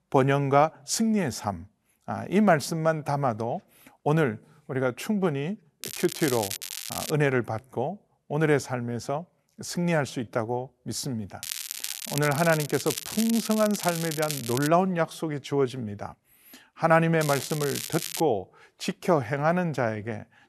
번영과 승리의 삶. 이 말씀만 담아도 오늘 우리가 충분히 큐티로 은혜를 받고 오늘의 삶에서 승리할 수 있다고 믿습니다. 오늘 하나님께서 풍성한 삶에 대한 놀라운 약속이 주어집니다. 하나님의 말씀을 듣고 지켜 행하는 자에게